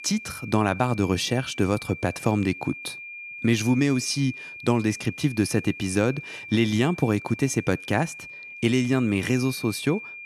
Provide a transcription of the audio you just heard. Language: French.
titres dans la barre de recherche de votre plateforme d'écoute. Mais je vous mets aussi dans le descriptif de cet épisode les liens pour écouter ces podcasts et les liens de mes réseaux sociaux